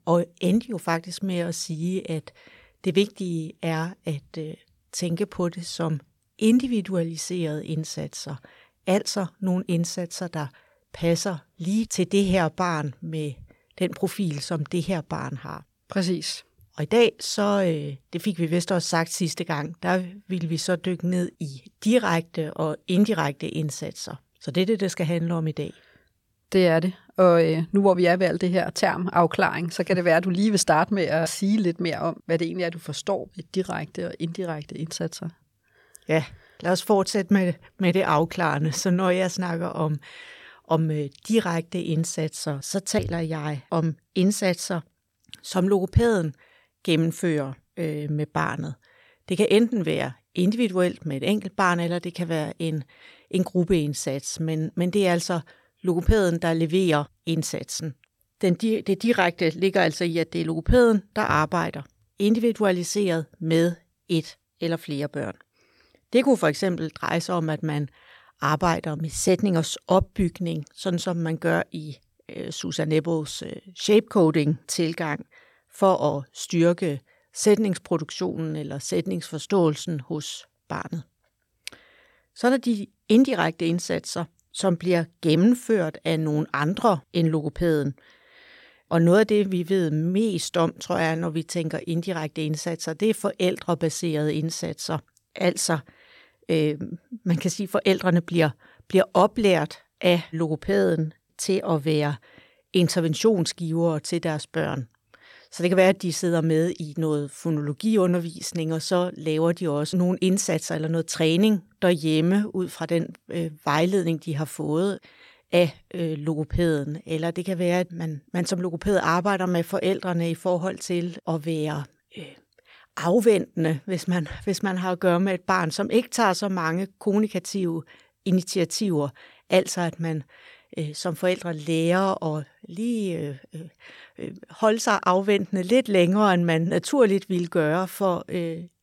og endte jo faktisk med at sige, at det vigtige er at øh, tænke på det som individualiserede indsatser, altså nogle indsatser, der passer lige til det her barn med den profil, som det her barn har. Præcis. Og i dag, så, det fik vi vist også sagt sidste gang, der vil vi så dykke ned i direkte og indirekte indsatser. Så det er det, det skal handle om i dag. Det er det. Og nu hvor vi er ved alt det her term afklaring, så kan det være, at du lige vil starte med at sige lidt mere om, hvad det egentlig er, du forstår ved direkte og indirekte indsatser. Ja, lad os fortsætte med, med det afklarende. Så når jeg snakker om, om direkte indsatser, så taler jeg om indsatser, som logopæden gennemfører øh, med barnet. Det kan enten være individuelt med et enkelt barn, eller det kan være en, en gruppeindsats, men, men det er altså logopæden, der leverer indsatsen. Den, det direkte ligger altså i, at det er logopæden, der arbejder individualiseret med et eller flere børn. Det kunne for eksempel dreje sig om, at man arbejder med sætningers opbygning, sådan som man gør i øh, Susanne shape øh, shapecoding-tilgang, for at styrke sætningsproduktionen eller sætningsforståelsen hos barnet. Så er de indirekte indsatser, som bliver gennemført af nogle andre end logopæden. Og noget af det, vi ved mest om, tror jeg, når vi tænker indirekte indsatser, det er forældrebaserede indsatser. Altså, øh, man kan sige, at forældrene bliver, bliver oplært af logopæden til at være interventionsgiver til deres børn. Så det kan være, at de sidder med i noget fonologiundervisning, og så laver de også nogle indsatser eller noget træning derhjemme ud fra den øh, vejledning, de har fået af øh, logopæden. Eller det kan være, at man, man som logopæd arbejder med forældrene i forhold til at være øh, afventende, hvis man hvis man har at gøre med et barn, som ikke tager så mange kommunikative initiativer. Altså at man øh, som forældre lærer at lige. Øh, øh, holde sig afventende lidt længere, end man naturligt ville gøre, for